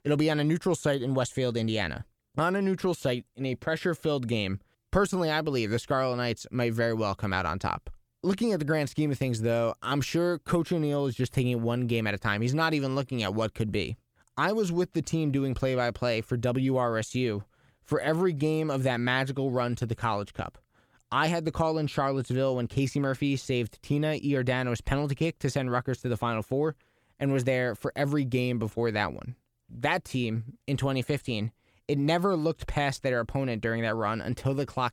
it'll be on a neutral site in Westfield, Indiana. On a neutral site in a pressure filled game, personally, I believe the Scarlet Knights might very well come out on top. Looking at the grand scheme of things though, I'm sure Coach O'Neill is just taking it one game at a time. He's not even looking at what could be. I was with the team doing play-by-play for WRSU for every game of that magical run to the College Cup. I had the call in Charlottesville when Casey Murphy saved Tina Iordano's penalty kick to send Rutgers to the Final Four and was there for every game before that one. That team in 2015, it never looked past their opponent during that run until the